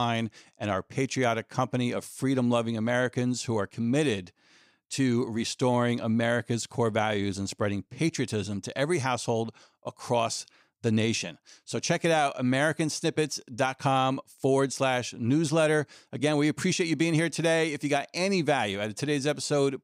and our patriotic company of freedom loving Americans who are committed to restoring America's core values and spreading patriotism to every household across the nation. So, check it out, Americansnippets.com forward slash newsletter. Again, we appreciate you being here today. If you got any value out of today's episode,